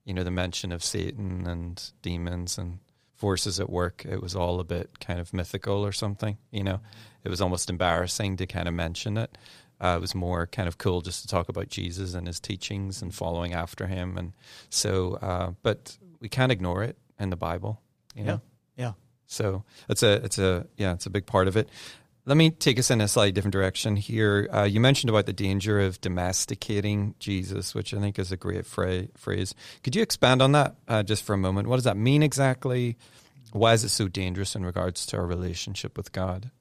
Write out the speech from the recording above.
you know, the mention of Satan and demons and forces at work—it was all a bit kind of mythical or something. You know, it was almost embarrassing to kind of mention it. Uh, it was more kind of cool just to talk about Jesus and his teachings and following after him, and so. Uh, but we can't ignore it in the Bible, you know. Yeah so it's a, it's, a, yeah, it's a big part of it. let me take us in a slightly different direction here. Uh, you mentioned about the danger of domesticating jesus, which i think is a great phrase. could you expand on that uh, just for a moment? what does that mean exactly? why is it so dangerous in regards to our relationship with god?